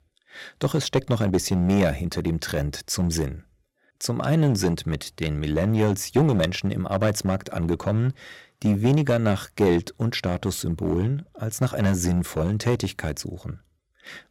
Doch es steckt noch ein bisschen mehr hinter dem Trend zum Sinn. Zum einen sind mit den Millennials junge Menschen im Arbeitsmarkt angekommen, die weniger nach Geld und Statussymbolen als nach einer sinnvollen Tätigkeit suchen.